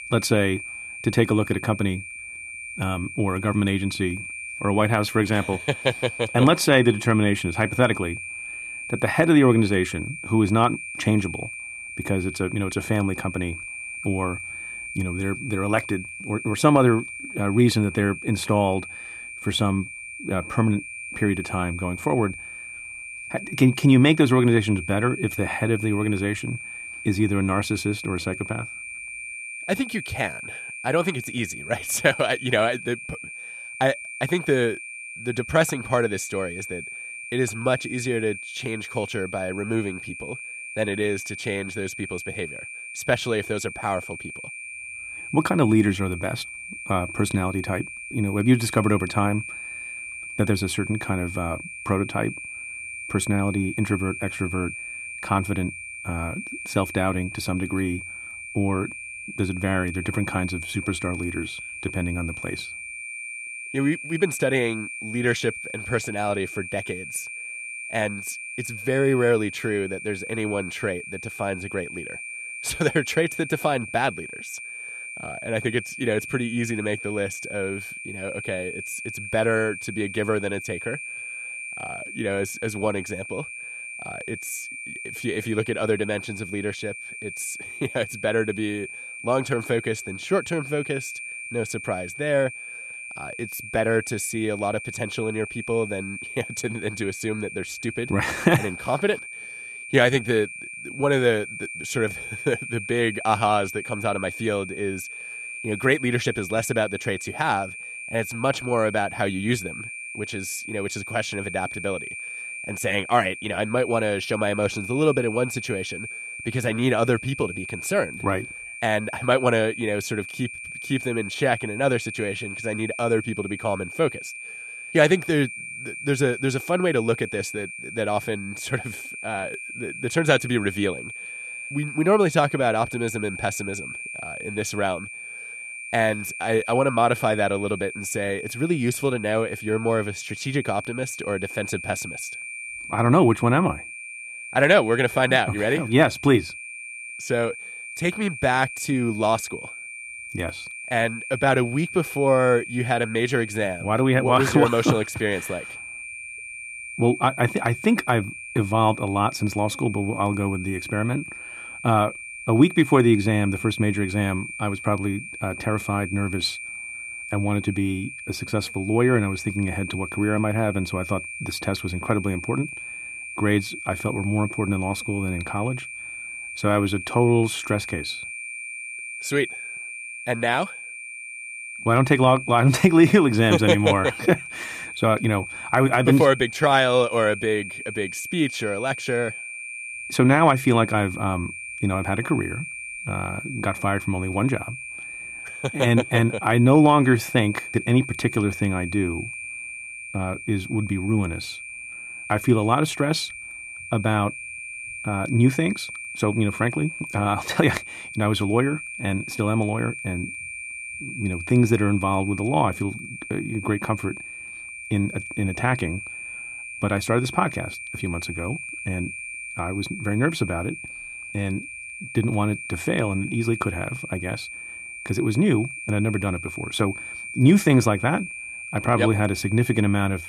let's say, to take a look at a company. Um, or a government agency, or a White House, for example. and let's say the determination is hypothetically, that the head of the organization who is not changeable, because it's a, you know, it's a family company, or, you know, they're, they're elected, or, or some other uh, reason that they're installed for some uh, permanent period of time going forward. Can, can you make those organizations better if the head of the organization is either a narcissist or a psychopath? I think you can I don't think it's easy right so I, you know I, the, I I think the the depressing part of this story is that it is much easier to change culture by removing people than it is to change those people's behavior especially if those are powerful people what kind of leaders are the best uh, personality type you know have you discovered over time that there's a certain kind of uh, prototype personality introvert extrovert confident uh, self doubting to some degree or does it vary? There are different kinds of superstar leaders depending on the place. Yeah, you know, we we've been studying leadership and personality for decades, and it's very rarely true that there's any one trait that defines a great leader. So there are traits that define bad leaders, uh, and I think it's you know it's pretty easy to make the list of you know okay, it's it's better to be a giver than a taker, uh, you know, as as one example. Uh, it's, if, you, if you look at other dimensions of leadership, it's, you know, it's better to be long-term focused than short-term focused. no surprise there. Uh, it's better to see a lot of potential in your people than, you know, to, than to assume that they're stupid right. and incompetent. you know, i think that one of the, the sort of the big ahas that comes out of my field is you know, great leadership is less about the traits you have and it's much more about how you use them, which is, you know, which is a question of adaptability. And saying, all right, you know, I might want to show my emotions a little bit in one situation because I need other people to be concerned, right? And I might want to, you know, sort of keep keep them in check in another situation because I need other people to be calm and focused. Yeah, I think there, there's a there's a fun way to look at this that, that often sort of uh, that turns out to be revealing. We we normally talk about optimism and pessimism uh, in this realm, and I, I want to modify that a little bit and say it's really useful to know if you're more of a strategic optimist or a defensive pessimist. I don't know. Which one am I? I don't know. We're going to find out. You ready? Okay. Yes, please. So take me back to law school. Yes. And about a week before you had a major exam, why do we ha- what why- was your emotional experience like? Well, I, I, th- I think I've evolved a lot since law school, but I'll go with the experiment. Uh, a week before the exam, the first major exam, I was probably uh, terrified, nervous. I wanted to be a successful lawyer, and I was thinking ahead to what career I might have. And so I thought this test was incredibly important. Grades I felt were more important in law school than in college. So I was a total stress case. Sweet. And now? Well, I don't take law. Well, I don't take legal exams anymore. so you know, I, I've been before a big trial or a big a big speech or a lecture. So now I feel like I've um, you know I've had a career, uh, got fired from only one job. and and I no longer think that any particular thing I do uh, is would be ruinous. I feel a lot of stress about uh, new things. So you know, frankly, uh, I'll tell you. You know, I was a lawyer and still am a lawyer, and you know, things that are involved with the law, I feel great comfort in a, in attacking. But I started this podcast a few months ago, and I was very nervous about it, and didn't want it to fail, and it easily could have, I guess. Because it was new and I'd never done it before. So new things like that, I probably yep. had a significant amount of,